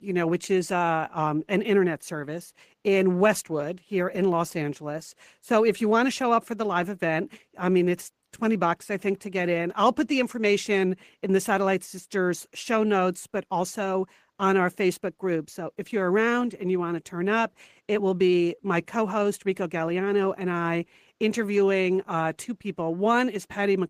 you know, which is uh, um, an internet service in Westwood here in Los Angeles. So if you want to show up for the live event, I mean, it's 20 bucks, I think, to get in. I'll put the information in the Satellite Sisters show notes, but also on our facebook group so if you're around and you want to turn up it will be my co-host rico galliano and i interviewing uh, two people one is patty